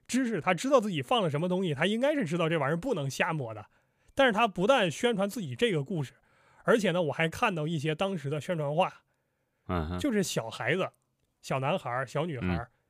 知识，他知道自己放了什么东西，他应该是知道这玩意儿不能瞎抹的。但是他不但宣传自己这个故事，而且呢，我还看到一些当时的宣传画，啊、uh-huh.，就是小孩子，小男孩、小女孩，啊、